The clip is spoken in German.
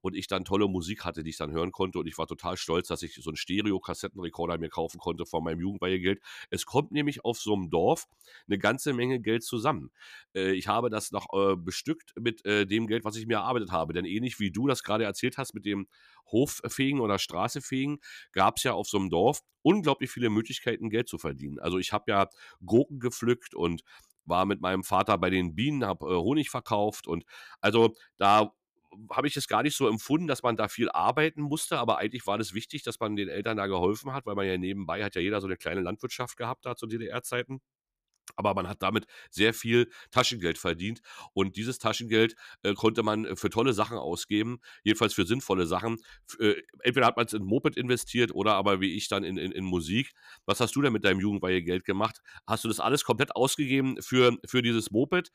und ich dann tolle Musik hatte, die ich dann hören konnte und ich war total stolz, dass ich so einen Stereo-Kassettenrekorder mir kaufen konnte von meinem Jugendweihegeld. Es kommt nämlich auf so einem Dorf eine ganze Menge Geld zusammen. Äh, ich habe das noch äh, bestückt mit äh, dem Geld, was ich mir erarbeitet habe, denn ähnlich wie du das gerade erzählt hast mit dem. Hoffähigen oder straßefähigen, gab es ja auf so einem Dorf unglaublich viele Möglichkeiten, Geld zu verdienen. Also ich habe ja Gurken gepflückt und war mit meinem Vater bei den Bienen, habe Honig verkauft und also da habe ich es gar nicht so empfunden, dass man da viel arbeiten musste, aber eigentlich war es das wichtig, dass man den Eltern da geholfen hat, weil man ja nebenbei hat ja jeder so eine kleine Landwirtschaft gehabt da zu DDR-Zeiten. Aber man hat damit sehr viel Taschengeld verdient und dieses Taschengeld äh, konnte man für tolle Sachen ausgeben, jedenfalls für sinnvolle Sachen. Äh, entweder hat man es in Moped investiert oder aber wie ich dann in, in, in Musik. Was hast du denn mit deinem Jugendweihe-Geld gemacht? Hast du das alles komplett ausgegeben für, für dieses Moped